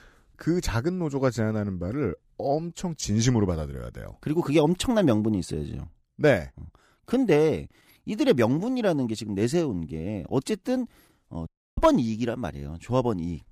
그 작은 노조가 제안하는 바를 엄청 진심으로 받아들여야 돼요. 그리고 그게 엄청난 명분이 있어야죠. 네. 근데, 이들의 명분이라는 게 지금 내세운 게, 어쨌든, 조합원 이익이란 말이에요. 조합원 이익.